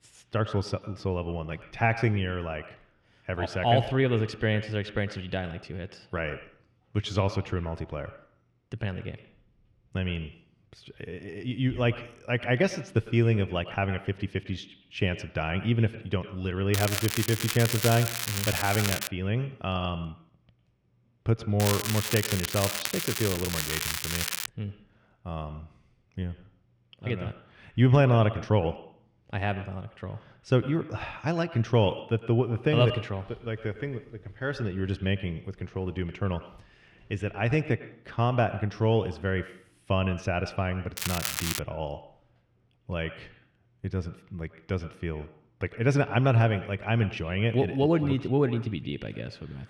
Dark Souls, Soul Level 1, like taxing your, like every all, second. All three of those experiences are experiences where you die in like two hits. Right. Which is also true in multiplayer. Depending on the game. I mean, you, like, like i guess it's the feeling of like having a 50/50 sh- chance of dying even if you don't literally have a 50/50 chance of dying mm-hmm. but having that feeling um, puts more more stakes on yourself it just makes it feel a little more engaging for me hmm. um, yeah i, I get that you have been playing a lot of control i haven't played a lot of control so you are i like control that the the thing I love that, control. The, like the thing the comparison that you were just making with control to doom eternal is that i think that combat and control is very fun and satisfying but it's not deep at all like it doesn't like doesn't feel like it doesn't i'm not having like i'm enjoying it what would need what would, it looks, need, to, what would it need to be deep i guess would be my,